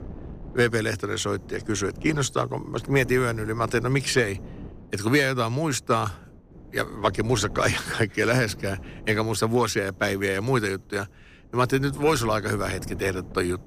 VP Lehtonen soitti ja kysyi, että kiinnostaako, mä mietin yön yli, mä että no, miksei, että kun vielä jotain muistaa, ja vaikka muista kaikkea läheskään, eikä muista vuosia ja päiviä ja muita juttuja, ja mä ajattelin, että nyt voisi olla aika hyvä hetki tehdä tuo